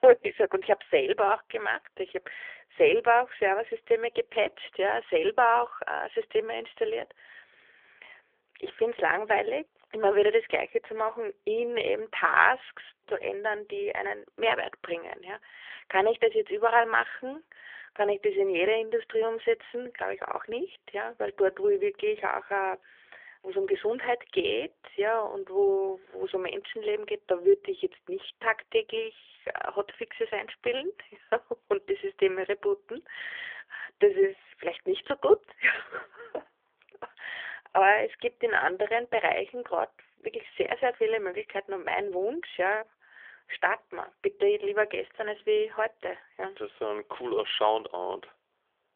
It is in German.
Ja. und ich, ich habe es selber auch gemacht. Ich habe selber auch Serversysteme gepatcht, ja, selber auch äh, Systeme installiert. Ich finde es langweilig immer wieder das gleiche zu machen, in eben Tasks zu ändern, die einen Mehrwert bringen. Ja. Kann ich das jetzt überall machen? Kann ich das in jeder Industrie umsetzen? Glaube ich auch nicht. Ja. Weil dort, wo, ich wirklich auch, wo es um Gesundheit geht ja und wo, wo es um Menschenleben geht, da würde ich jetzt nicht tagtäglich Hotfixes einspielen ja, und die Systeme rebooten. Das ist vielleicht nicht so gut. Ja. Aber es gibt in anderen Bereichen gerade wirklich sehr, sehr viele Möglichkeiten. Und mein Wunsch, ja, start mal, Bitte lieber gestern als wie heute. Ja. Das ist so ein cooler Shoutout.